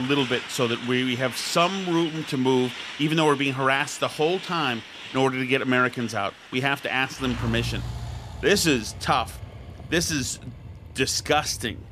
little bit, so that we, we have some room to move. Even though we're being harassed the whole time, in order to get Americans out, we have to ask them permission. This is tough. This is disgusting.